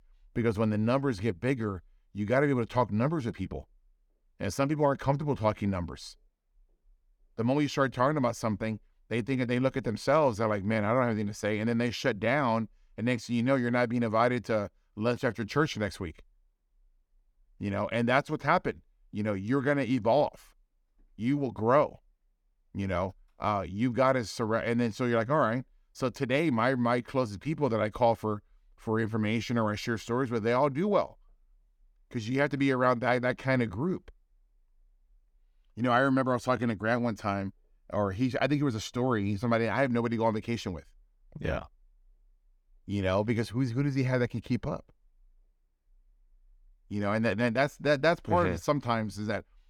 because when the numbers get bigger, you got to be able to talk numbers with people, and some people aren't comfortable talking numbers. The moment you start talking about something, they think that they look at themselves. They're like, "Man, I don't have anything to say," and then they shut down. And next thing you know, you're not being invited to lunch after church next week, you know, and that's what's happened. You know, you're going to evolve, you will grow, you know, uh, you've got to surround and then, so you're like, all right, so today, my, my closest people that I call for, for information or I share stories with they all do well, because you have to be around that, that kind of group, you know, I remember I was talking to Grant one time or he's, I think it was a story. He's somebody I have nobody to go on vacation with. Yeah you know because who's who does he have that can keep up you know and that that's that that's part mm-hmm. of it sometimes is that